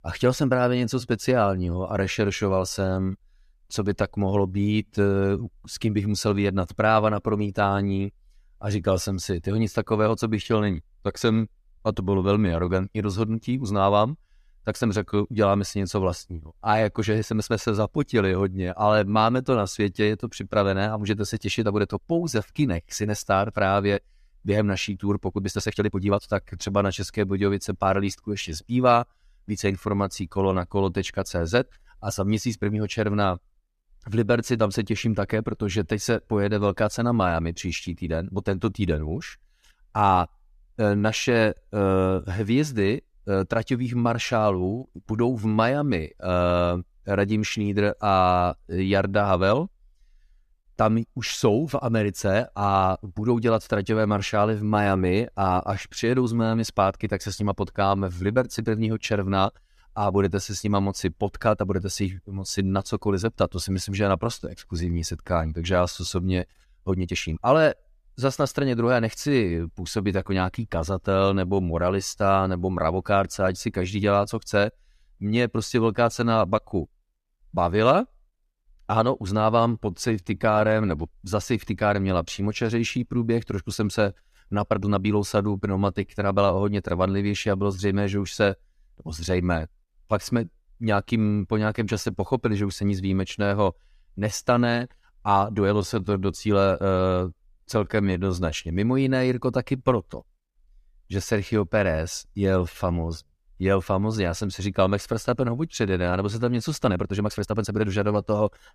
A chtěl jsem právě něco speciálního a rešeršoval jsem co by tak mohlo být, s kým bych musel vyjednat práva na promítání a říkal jsem si, tyho nic takového, co bych chtěl není. Tak jsem, a to bylo velmi arrogantní rozhodnutí, uznávám, tak jsem řekl, uděláme si něco vlastního. A jakože jsme se zapotili hodně, ale máme to na světě, je to připravené a můžete se těšit a bude to pouze v kinech Sinestar právě během naší tour, pokud byste se chtěli podívat, tak třeba na České Budějovice pár lístků ještě zbývá, více informací kolo na kolo.cz a za měsíc 1. června v Liberci, tam se těším také, protože teď se pojede velká cena Miami příští týden, bo tento týden už. A naše e, hvězdy e, traťových maršálů budou v Miami. E, Radim Šnýdr a Jarda Havel tam už jsou v Americe a budou dělat traťové maršály v Miami a až přijedou z Miami zpátky, tak se s nima potkáme v Liberci 1. června a budete se s nima moci potkat a budete si jich moci na cokoliv zeptat. To si myslím, že je naprosto exkluzivní setkání, takže já se osobně hodně těším. Ale zas na straně druhé nechci působit jako nějaký kazatel nebo moralista nebo mravokárce, ať si každý dělá, co chce. Mě prostě velká cena Baku bavila. Ano, uznávám pod safety car-em, nebo za safety car-em měla přímo čeřejší průběh, trošku jsem se napadl na bílou sadu pneumatik, která byla hodně trvanlivější a bylo zřejmé, že už se Ozřejmé. Pak jsme nějakým, po nějakém čase pochopili, že už se nic výjimečného nestane a dojelo se to do cíle e, celkem jednoznačně. Mimo jiné, Jirko, taky proto, že Sergio Perez jel famoz. Jel famoz, já jsem si říkal, Max Verstappen ho buď předjede, anebo se tam něco stane, protože Max Verstappen se bude dožadovat toho,